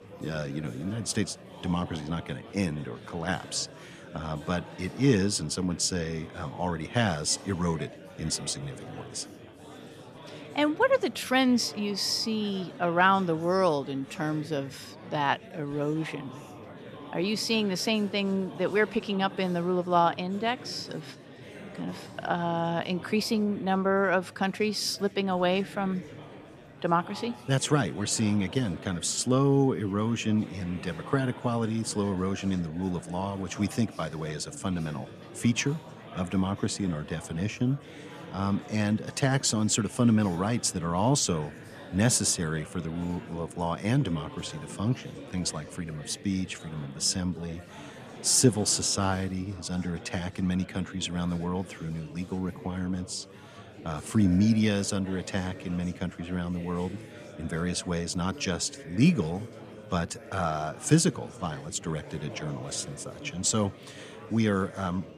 Uh, you know, the United States. Democracy is not going to end or collapse. Uh, but it is, and some would say um, already has eroded in some significant ways. And what are the trends you see around the world in terms of that erosion? Are you seeing the same thing that we're picking up in the rule of law index of kind of uh, increasing number of countries slipping away from? democracy. that's right. we're seeing, again, kind of slow erosion in democratic quality, slow erosion in the rule of law, which we think, by the way, is a fundamental feature of democracy in our definition. Um, and attacks on sort of fundamental rights that are also necessary for the rule of law and democracy to function, things like freedom of speech, freedom of assembly, civil society is under attack in many countries around the world through new legal requirements. Uh, free media is under attack in many countries around the world in various ways, not just legal, but uh, physical violence directed at journalists and such. And so we are um,